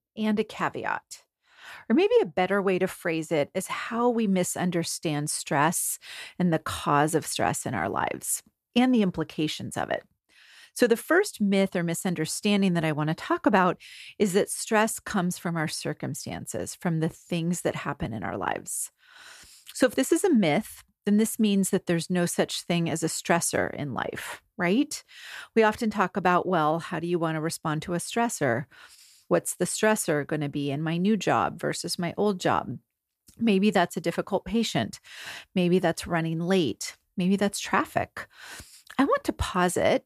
and a caveat. Or maybe a better way to phrase it is how we misunderstand stress and the cause of stress in our lives and the implications of it. So, the first myth or misunderstanding that I want to talk about is that stress comes from our circumstances, from the things that happen in our lives. So, if this is a myth, then this means that there's no such thing as a stressor in life, right? We often talk about well, how do you want to respond to a stressor? What's the stressor going to be in my new job versus my old job? Maybe that's a difficult patient. Maybe that's running late. Maybe that's traffic. I want to pause it